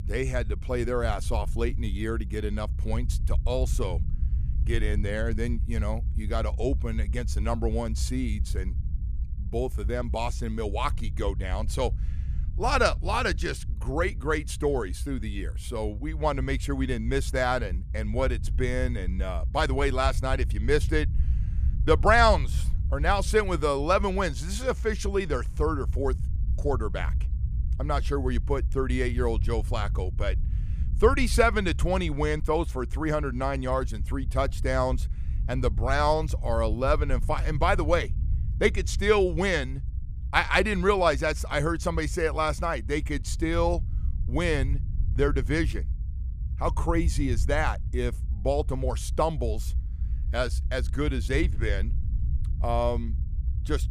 they had to play their ass off late in the year to get enough points to also get in there. Then, you know, you got to open against the number one seeds, and both of them, Boston and Milwaukee, go down. So, a lot of, lot of just great, great stories through the year. So, we wanted to make sure we didn't miss that and and what it's been. And uh, by the way, last night, if you missed it, the Browns are now sitting with 11 wins. This is officially their third or fourth quarterback. I'm not sure where you put 38 year old Joe Flacco, but 37 to 20 win, throws for 309 yards and three touchdowns. And the Browns are 11 and five. And by the way, they could still win. I, I didn't realize that. I heard somebody say it last night. They could still win their division. How crazy is that if Baltimore stumbles as, as good as they've been? Um, just,